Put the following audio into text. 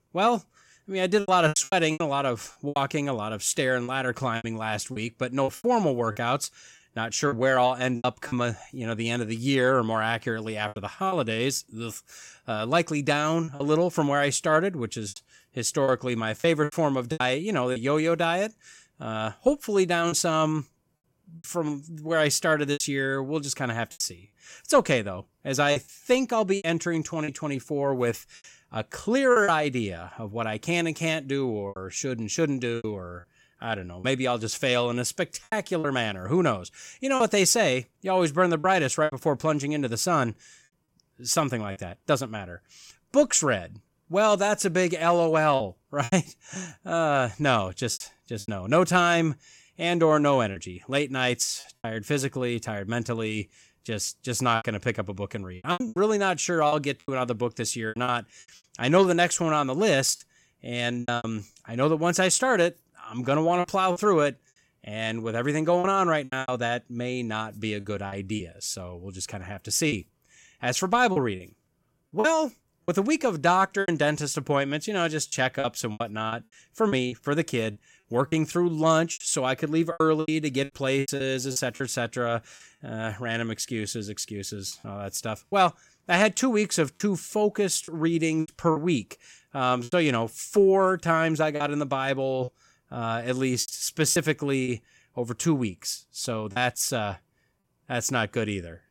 well i mean i did a lot of sweating and a lot of walking a lot of stair and ladder climbing last week but no formal workouts not sure where i'll end up come a, you know the end of the year or more accurately after the holidays uh, likely down a little from where i started which is historically my favorite form of diet you know the yo-yo diet uh, hopefully down some from where i started this year we'll just kind of have to see it's okay though as i think i'll be entering 2024 with a clearer idea of what i can and can't do or should and shouldn't do or i don't know maybe i'll just fail in a spectacular manner who knows you know what they say you always burn the brightest right before plunging into the sun something like that doesn't matter books read well that's a big lol right uh no just just no no time and or no energy late nights tired physically tired mentally just just not going to pick up a book and read i'm really not sure i'll get to another book this year or not i know the next one on the list and um, i know that once i start it i'm going to want to plow through it and with everything going on right now that may not be a good idea so we'll just kind of have to see as for bible reading well with a week of doctor and dentist appointments you know just checkups and whatnot for me for the kid Working through lunch so I could leave early to get places, et cetera, et cetera. Uh, random excuses, excuses, all that stuff. Well, I had two weeks of two focused readings per week, um, so you know, four times I got in the Bible uh, at least specifically over two weeks. So that's uh, that's not good either.